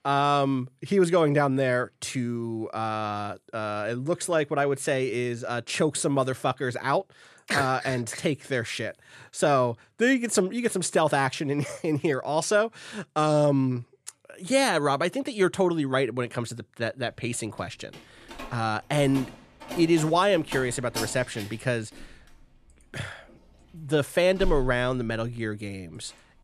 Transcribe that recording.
Um, he was going down there to uh, uh, it looks like what I would say is uh, choke some motherfuckers out uh, and take their shit. So there, you get some, you get some stealth action in, in here also. Um. Yeah, Rob, I think that you're totally right when it comes to the, that, that pacing question. Uh, and it is why I'm curious about the reception because the fandom around the Metal Gear games